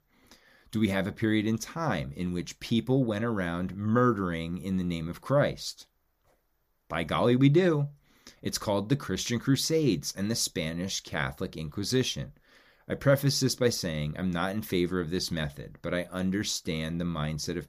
Do we have a period in time in which people went around murdering in the name of Christ? By golly, we do. It's called the Christian Crusades and the Spanish Catholic Inquisition. I preface this by saying I'm not in favor of this method, but I understand the mindset of